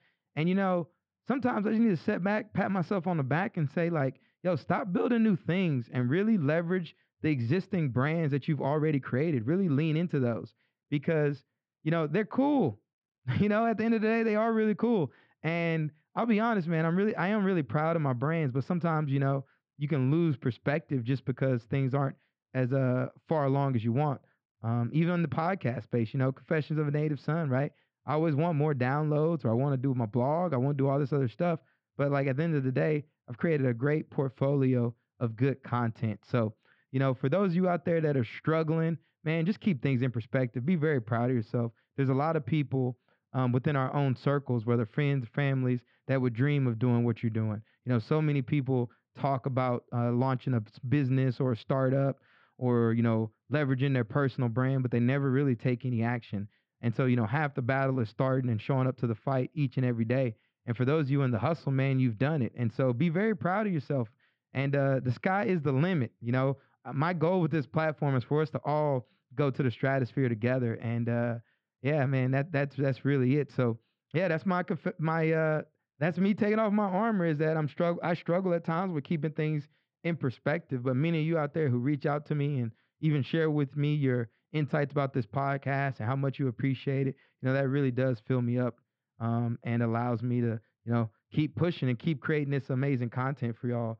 and you know sometimes I just need to set back pat myself on the back and say like yo stop building new things and really leverage the existing brands that you've already created really lean into those because you know they're cool you know at the end of the day they are really cool and i'll be honest man i'm really i am really proud of my brands but sometimes you know you can lose perspective just because things aren't as uh, far along as you want um even on the podcast space you know confessions of a native son right i always want more downloads or i want to do my blog i want to do all this other stuff but like at the end of the day i've created a great portfolio of good content so you know for those of you out there that are struggling man just keep things in perspective be very proud of yourself there's a lot of people um, within our own circles, whether friends, families that would dream of doing what you're doing. You know, so many people talk about, uh, launching a business or a startup or, you know, leveraging their personal brand, but they never really take any action. And so, you know, half the battle is starting and showing up to the fight each and every day. And for those of you in the hustle, man, you've done it. And so be very proud of yourself. And, uh, the sky is the limit. You know, my goal with this platform is for us to all go to the stratosphere together. And, uh, yeah, man, that that's that's really it. So, yeah, that's my my uh, that's me taking off my armor. Is that I'm struggle I struggle at times with keeping things in perspective. But many of you out there who reach out to me and even share with me your insights about this podcast and how much you appreciate it, you know, that really does fill me up um, and allows me to you know keep pushing and keep creating this amazing content for y'all.